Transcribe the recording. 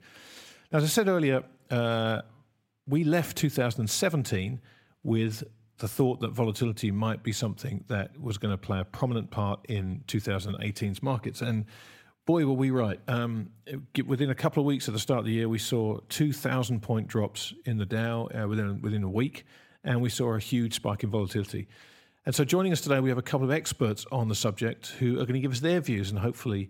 eighteen now as I said earlier uh, we left 2017 with the thought that volatility might be something that was going to play a prominent part in 2018's markets. And boy, were we right. Um, it, within a couple of weeks at the start of the year, we saw 2,000 point drops in the Dow uh, within, within a week, and we saw a huge spike in volatility. And so, joining us today, we have a couple of experts on the subject who are going to give us their views and hopefully